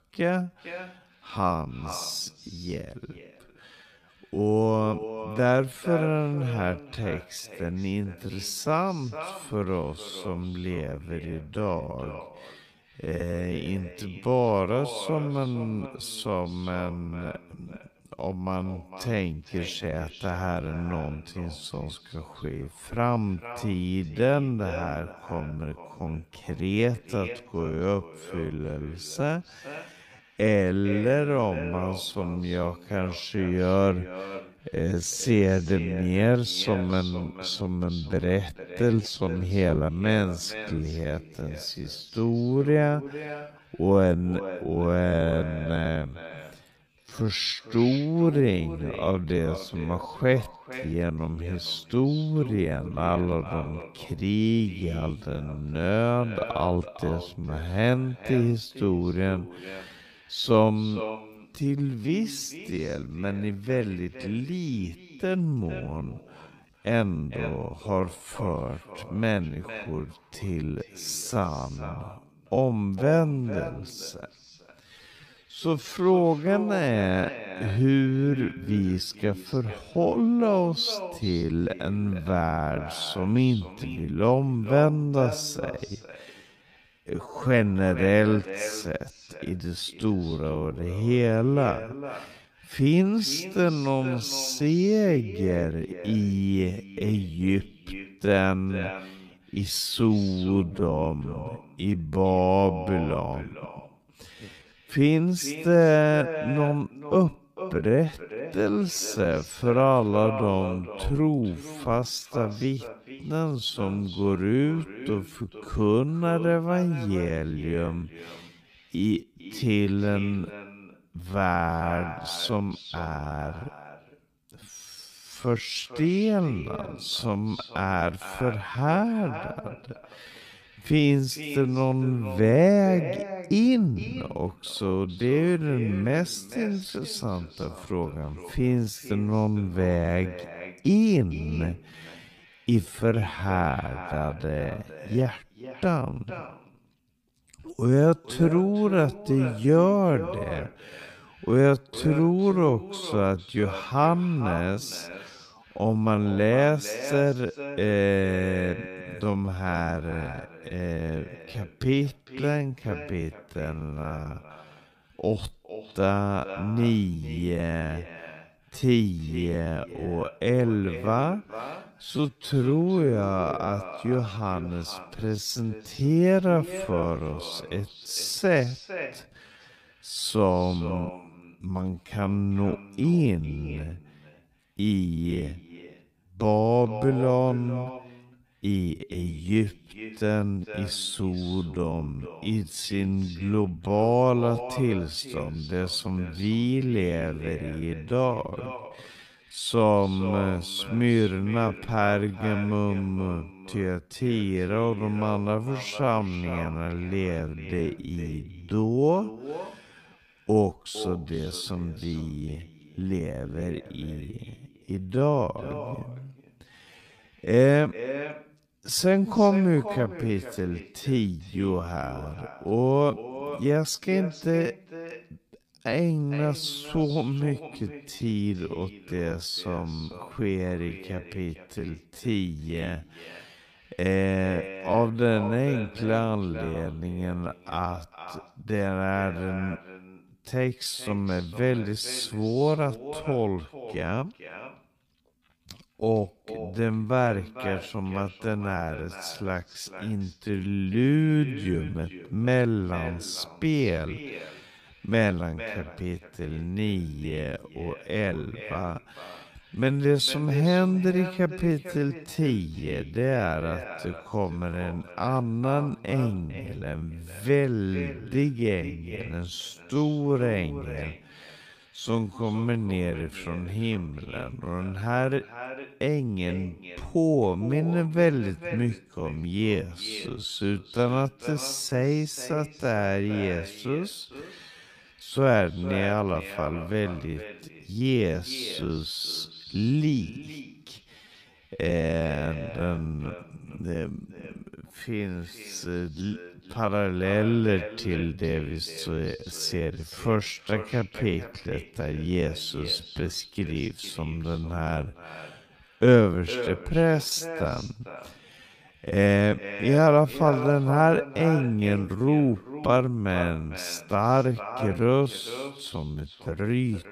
hans hjälp. Och därför är den här texten intressant för oss som lever idag. Eh, inte bara som en, som en om man tänker sig att det här är någonting som ska ske i framtiden, det här kommer konkret att gå i uppfyllelse, eller om man som jag kanske gör eh, ser det mer som en, som en berättelse om hela mänsklighetens historia och en, och en eh, förstoring av det som har skett genom historien, alla de krig, all den nöd, allt det som har hänt i historien, som till viss del men i väldigt liten mån ändå har fört människor till sann omvändelse så frågan är hur vi ska förhålla oss till en värld som inte vill omvända sig generellt sett i det stora och det hela finns det någon seger i Egypten, i Sodom, i Babylon finns det någon upprättelse för alla de trofasta vittnen som går ut och förkunnar evangelium i, till en värld som är förstelnad, som är förhärdad. Finns det någon väg in också, och det är ju den mest intressanta frågan. Finns det någon väg in i förhärdade hjärtan? Och jag tror att det gör det. Och jag tror också att Johannes, om man läser eh, de här eh, kapitlen, kapitlen 8, 9, 10 och 11, så tror jag att Johannes presenterar för oss ett sätt som man kan nå in i Babylon, i Egypten, i Sodom, i sin globala tillstånd, det som vi lever i idag. Som Smyrna, Pergamum, Thyatira och de andra församlingarna levde i då, också det som vi lever i idag. Eh, sen kommer kapitel 10 här, och jag ska inte ägna så mycket tid åt det som sker i kapitel 10 eh, av den enkla anledningen att det är en text som är väldigt svår att tolka och den verkar som att den är ett slags interludium, ett mellanspel mellan kapitel 9 och 11. Men det som händer i kapitel 10 det är att det kommer en annan ängel, en väldig ängel, en stor ängel som kommer ner ifrån himlen och den här ängeln påminner väldigt mycket om Jesus utan att det sägs att det är Jesus så är den i alla fall väldigt Jesus-lik. Den, det finns paralleller till det vi ser i första kapitlet där Jesus beskrivs som den här överste prästen. I alla fall, den här ängeln ropar med en stark röst som ett